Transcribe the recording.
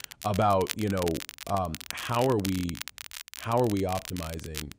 about you know um, how are we how are we optimizing